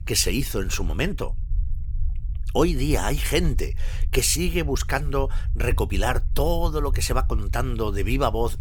que se hizo en su momento hoy día hay gente que sigue buscando recopilar todo lo que se va contando de viva voz